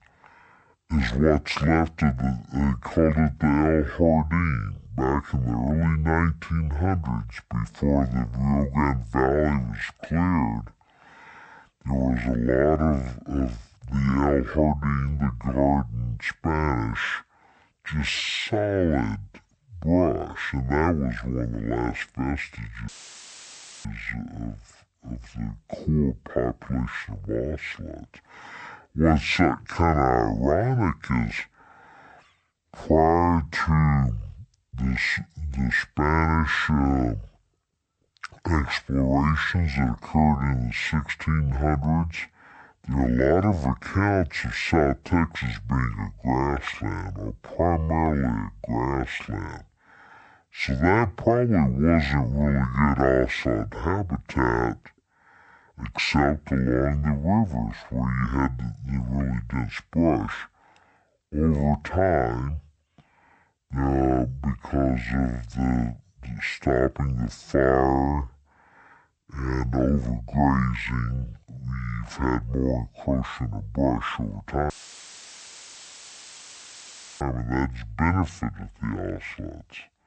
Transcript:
Is what's left of the, they called it the El Jardín. Back in the early 1900s, before the Rio Grande Valley was cleared, there was a lot of, of the El Jardín, the garden Spanish, just solid brush. And that was one of the last vestiges of of the core population of ocelots. What's kind of ironic is prior to this, the Spanish uh, explorations that occurred in the 1600s, there are a lot of accounts of South Texas being a grassland or primarily a grassland. So that probably wasn't really good ocelot habitat, except along the rivers where you had the really dense brush. Over time, uh, because of the, the stopping the fire and overgrazing, we have had more encroachment of brush over time, and that's benefited the ocelots.